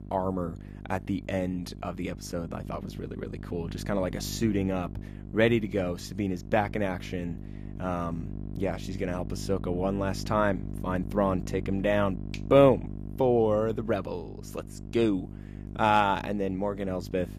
armor at the end of the episode that I thought was really, really cool. Just kind of like a suiting up, ready to go. Sabine is back in action. Um, yeah, she's going to help Ahsoka one last time. Find Thrawn, take him down. Boom for the rebels. Let's go. Uh, and then Morgan Elsbeth.